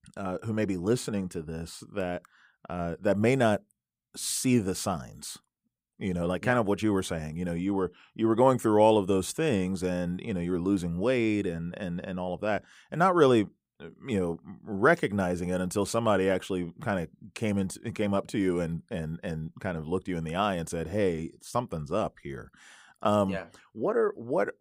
who may be listening to this that uh, that may not see the signs. You know, like kind of what you were saying. You know, you were you were going through all of those things, and you know, you were losing weight, and and, and all of that, and not really, you know, recognizing it until somebody actually kind of came in, came up to you, and and, and kind of looked you in the eye and said, "Hey, something's up here." Um, yeah. What are what